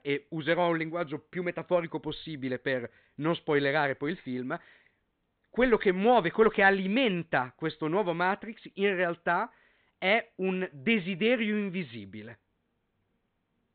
e userò un linguaggio più metaforico possibile per non spoilerare poi il film. Quello che muove, quello che alimenta questo nuovo Matrix, in realtà, è un desiderio invisibile.